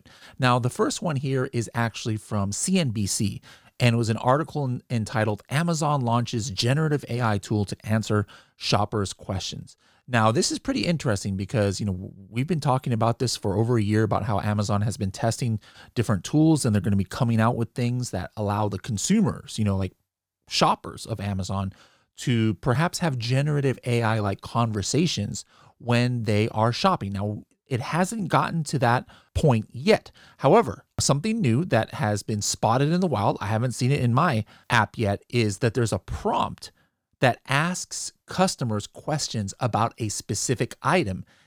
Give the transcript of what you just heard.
Now, the first one here is actually from CNBC. And it was an article in, entitled Amazon Launches Generative AI Tool to Answer Shoppers Questions. Now, this is pretty interesting because you know we've been talking about this for over a year about how Amazon has been testing different tools and they're gonna be coming out with things that allow the consumers, you know, like shoppers of Amazon to perhaps have generative AI like conversations when they are shopping. Now it hasn't gotten to that point yet. However, something new that has been spotted in the wild, I haven't seen it in my app yet, is that there's a prompt that asks customers questions about a specific item.